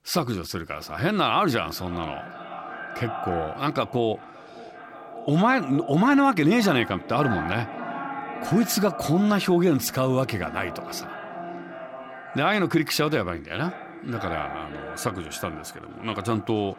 削除するからさ変なななのあるじゃんそんんそ結構なんかこうお前「お前のわけねえじゃねえか」ってあるもんねこいつがこんな表現使うわけがないとかさでああいうのククリックしちゃうとやばいんだよなだからあの削除したんですけどもなんかちゃんと